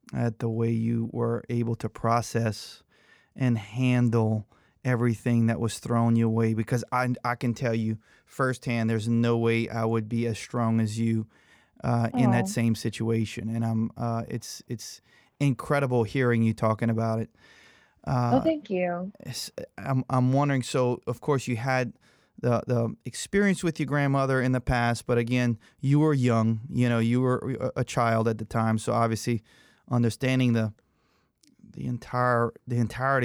at the way you were able to process and handle everything that was thrown you away because I, I can tell you firsthand there's no way I would be as strong as you uh, in that same situation and I'm uh, it's it's incredible hearing you talking about it. Uh, oh, thank you. I'm, I'm wondering so of course you had, the, the experience with your grandmother in the past but again you were young you know you were a child at the time so obviously understanding the the entire the